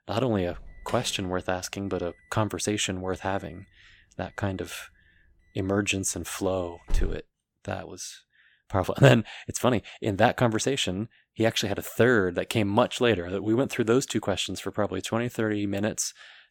not only a question worth asking, but a conversation worth having. That kind of emergence and flow to it. That was powerful. And then it's funny, in that conversation, he actually had a third that came much later. We went through those two questions for probably 20, 30 minutes.